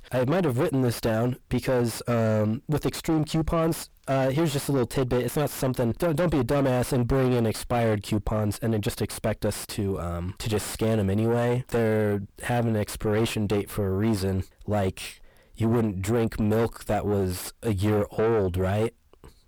I might have written this down because um, with extreme coupons, uh, here's just a little tidbit. It's not something don't, don't be a dumbass and bring in expired coupons and then just expect us to um, to just scan them anyway. They're have an expiration date for a reason. Like you wouldn't drink milk that was a year old, right?